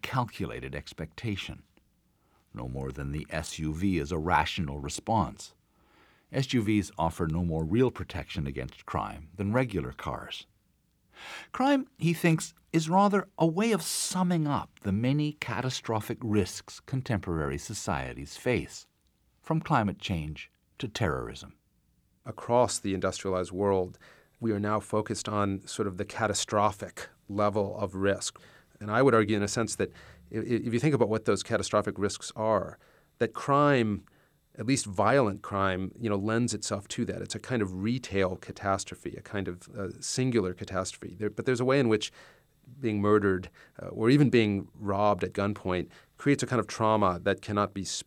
calculated expectation, no more than the SUV is a rational response. SUVs offer no more real protection against crime than regular cars. Crime, he thinks, is rather a way of summing up the many catastrophic risks contemporary societies face, from climate change to terrorism. across the industrialized world, we are now focused on sort of the catastrophic level of risk. and i would argue in a sense that if, if you think about what those catastrophic risks are, that crime, at least violent crime, you know, lends itself to that. it's a kind of retail catastrophe, a kind of uh, singular catastrophe. There, but there's a way in which being murdered uh, or even being robbed at gunpoint creates a kind of trauma that cannot be